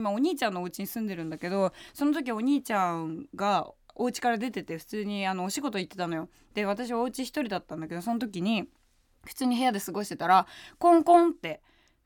お兄ちゃんのお家に住んでるんだけどその時お兄ちゃんがお家から出てて普通にあのお仕事行ってたのよで私お家一人だったんだけどその時に普通に部屋で過ごしてたらコンコンって